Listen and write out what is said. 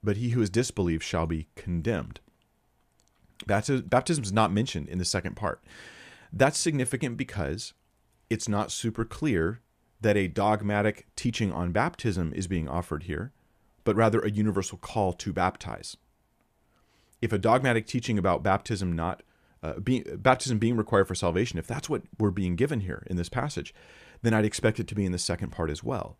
but he who has disbelieved shall be condemned baptism is not mentioned in the second part that's significant because it's not super clear that a dogmatic teaching on baptism is being offered here, but rather a universal call to baptize. If a dogmatic teaching about baptism—not uh, be, baptism being required for salvation—if that's what we're being given here in this passage, then I'd expect it to be in the second part as well,